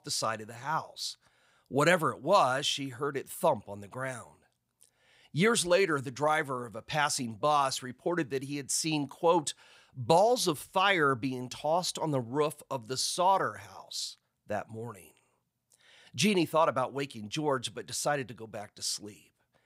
the side of the house. Whatever it was, she heard it thump on the ground. Years later, the driver of a passing bus reported that he had seen, quote, Balls of fire being tossed on the roof of the solder house that morning. Jeannie thought about waking George, but decided to go back to sleep.